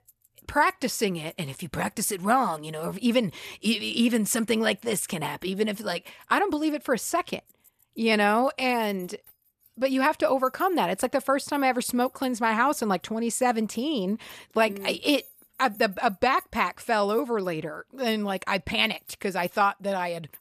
practicing it. And if you practice it wrong, you know, even e- even something like this can happen. Even if like I don't believe it for a second, you know, and but you have to overcome that. It's like the first time I ever smoke cleansed my house in like 2017. Like mm. I, it. A, the, a backpack fell over later, and like I panicked because I thought that I had